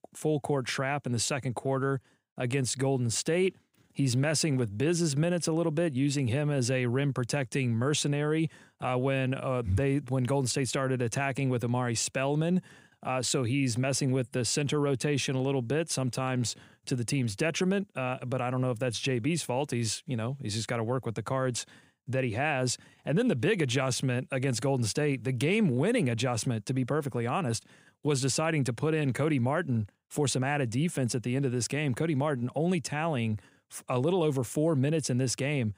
full court trap in the second quarter against Golden State. He's messing with Biz's minutes a little bit, using him as a rim protecting mercenary uh, when uh, they when Golden State started attacking with Amari Spellman. Uh, so he's messing with the center rotation a little bit, sometimes to the team's detriment. Uh, but I don't know if that's JB's fault. He's you know he's just got to work with the cards that he has. And then the big adjustment against Golden State, the game winning adjustment, to be perfectly honest, was deciding to put in Cody Martin for some added defense at the end of this game. Cody Martin only tallying a little over 4 minutes in this game